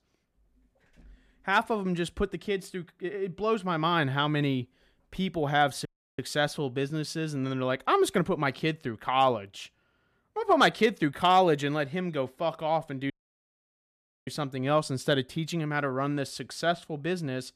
Half of them just put the kids through. It blows my mind how many people have successful businesses. And then they're like, I'm just going to put my kid through college. I'm gonna put my kid through college and let him go fuck off and do something else instead of teaching him how to run this successful business